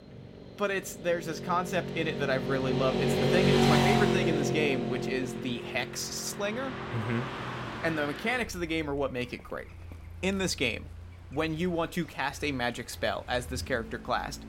But it's there's this concept in it that I've really loved. It's the thing. It's my favorite thing in this game, which is the hex slinger, mm-hmm. and the mechanics of the game are what make it great. In this game, when you want to cast a magic spell as this character classed,